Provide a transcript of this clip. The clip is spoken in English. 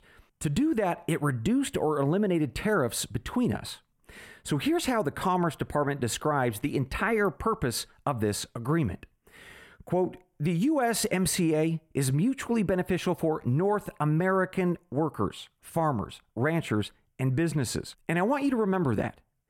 To do that, it reduced or eliminated tariffs between us. So here's how the Commerce Department describes the entire purpose of this agreement. Quote The USMCA is mutually beneficial for North American workers, farmers, ranchers, and businesses. And I want you to remember that.